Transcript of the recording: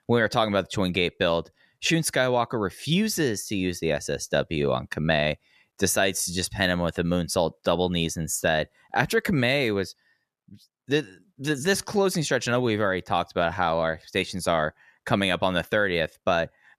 When we were talking about the Twin Gate build. Shun Skywalker refuses to use the SSW on Kamei, decides to just pen him with a moonsault double knees instead. After Kamei was the, the, this closing stretch, I know we've already talked about how our stations are coming up on the 30th, but